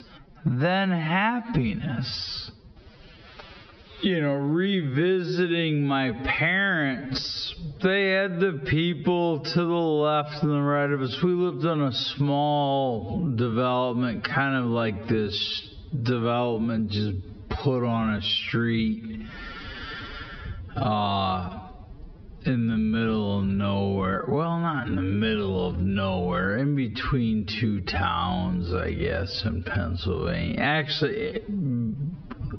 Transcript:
then happiness you know revisiting my parents they had the people to the left and the right of us we lived on a small development kind of like this development just put on a street uh, in the middle of nowhere well not in the middle of nowhere in between two towns i guess in pennsylvania actually